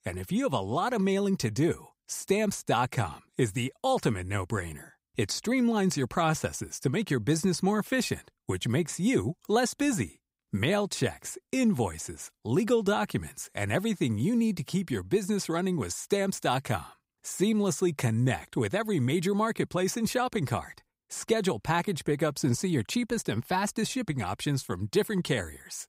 and if you have a lot of mailing to do, Stamps.com is the ultimate no-brainer. It streamlines your processes to make your business more efficient, which makes you less busy. Mail checks, invoices, legal documents, and everything you need to keep your business running with Stamps.com. Seamlessly connect with every major marketplace and shopping cart. Schedule package pickups and see your cheapest and fastest shipping options from different carriers.